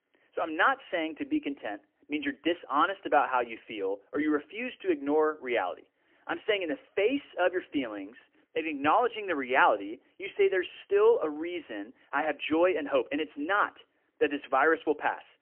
so i'm not saying to be content means you're dishonest about how you feel or you refuse to ignore reality i'm saying in the face of your feelings in acknowledging the reality you say there's still a reason i have joy and hope and it's not that this virus will pass